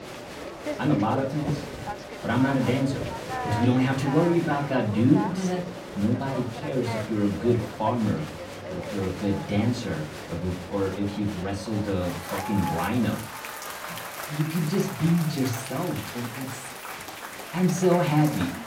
I'm a lot of things, but I'm not a dancer. But we don't have to worry about that, dude. Nobody cares if you're a good farmer. Or if you're a good dancer, of or, or if you've wrestled a fucking rhino, you, you could just be yourself, and it's. I'm so happy,